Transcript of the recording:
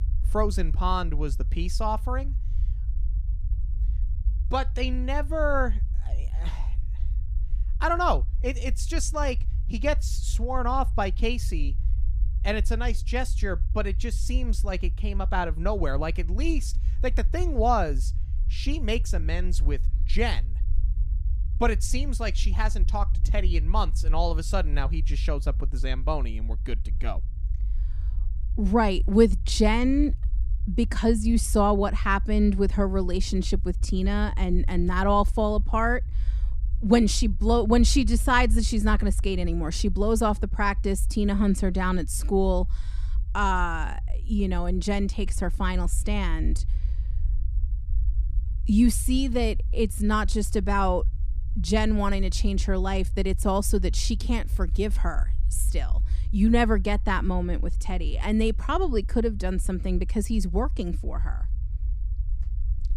frozen pond was the peace offering, but they never. I don't know. It, it's just like he gets sworn off by Casey, and it's a nice gesture, but it just seems like it came up out of nowhere. Like, at least, like the thing was, she makes amends with Jen, but it seems like she hasn't talked to Teddy in months, and all of a sudden now he just shows up with the Zamboni, and we're good to go. Right. With Jen. Because you saw what happened with her relationship with Tina and and that all fall apart, when she blow when she decides that she's not going to skate anymore, She blows off the practice, Tina hunts her down at school. Uh, you know, and Jen takes her final stand, you see that it's not just about Jen wanting to change her life, that it's also that she can't forgive her still you never get that moment with teddy and they probably could have done something because he's working for her